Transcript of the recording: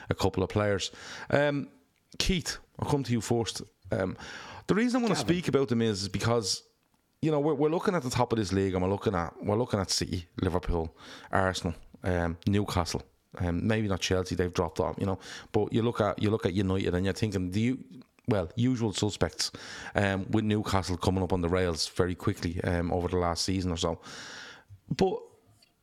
a couple of players. Um, Keith, I will come to you first. Um, the reason I want Gavin. to speak about them is, is because. You know, we're, we're looking at the top of this league. And we're looking at we're looking at City, Liverpool, Arsenal, um, Newcastle, and um, maybe not Chelsea. They've dropped off, you know. But you look at you look at United, and you're thinking, do you, well, usual suspects, um, with Newcastle coming up on the rails very quickly um, over the last season or so. But